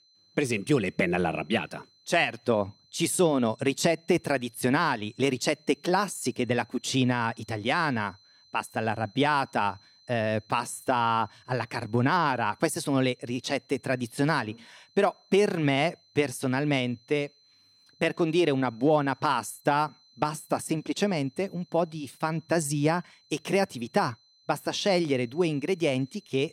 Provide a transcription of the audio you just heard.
per esempio le penne all'arrabbiata. Certo, ci sono ricette tradizionali, le ricette classiche della cucina italiana, pasta all'arrabbiata, eh, pasta alla carbonara, queste sono le ricette tradizionali, però per me personalmente per condire una buona pasta basta semplicemente un po' di fantasia e creatività. Basta scegliere due ingredienti che